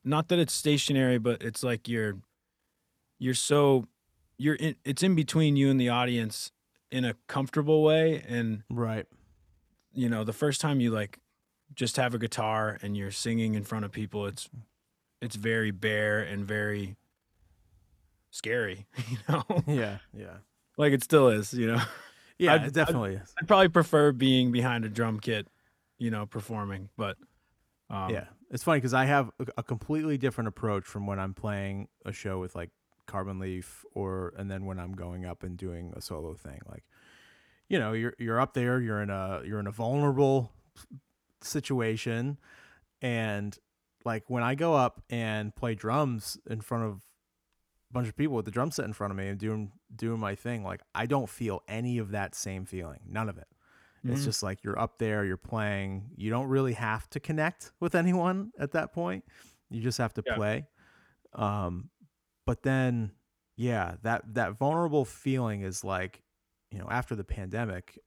Not that it's stationary, but it's like you're you're so you're in, It's in between you and the audience in a comfortable way and right you know the first time you like just have a guitar and you're singing in front of people it's it's very bare and very scary you know yeah yeah like it still is you know yeah I'd, definitely i probably prefer being behind a drum kit you know performing but um, yeah it's funny because i have a completely different approach from when i'm playing a show with like carbon leaf or and then when I'm going up and doing a solo thing like you know you're you're up there you're in a you're in a vulnerable situation and like when I go up and play drums in front of a bunch of people with the drum set in front of me and doing doing my thing like I don't feel any of that same feeling none of it mm-hmm. it's just like you're up there you're playing you don't really have to connect with anyone at that point you just have to yeah. play um but then yeah that that vulnerable feeling is like you know after the pandemic